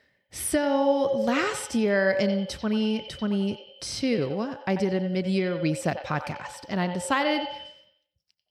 So, last year in 2022, I did a mid year reset podcast and I decided